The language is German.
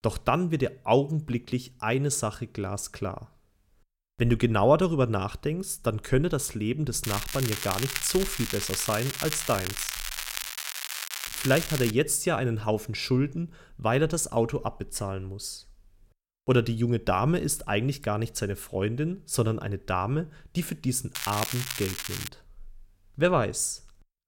Doch dann wird dir augenblicklich eine Sache glasklar. Wenn du genauer darüber nachdenkst, dann könne das Leben des Nachbarn ja gar nicht so viel besser sein als deins. Vielleicht hat er jetzt ja einen Haufen Schulden, weil er das Auto abbezahlen muss. Oder die junge Dame ist eigentlich gar nicht seine Freundin, sondern eine Dame, die für diesen Abend Geld nimmt. Wer weiß?